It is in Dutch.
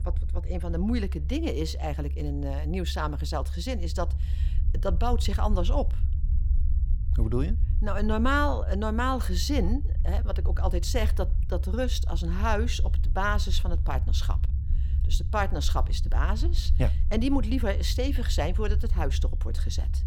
wat, wat, wat een van de moeilijke dingen is eigenlijk in een uh, nieuw samengesteld gezin, is dat dat bouwt zich anders op. Hoe bedoel je? Nou, een normaal, een normaal gezin, hè, wat ik ook altijd zeg, dat, dat rust als een huis op de basis van het partnerschap. Dus de partnerschap is de basis. Ja. En die moet liever stevig zijn voordat het huis erop wordt gezet.